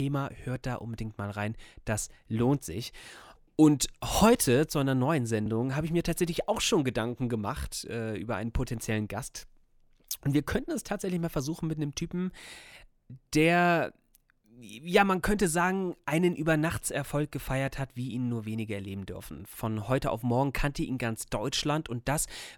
Hört da unbedingt mal rein. Das lohnt sich. Und heute zu einer neuen Sendung habe ich mir tatsächlich auch schon Gedanken gemacht äh, über einen potenziellen Gast. Und wir könnten es tatsächlich mal versuchen mit einem Typen, der ja, man könnte sagen, einen Übernachtserfolg gefeiert hat, wie ihn nur wenige erleben dürfen. Von heute auf morgen kannte ihn ganz Deutschland und das,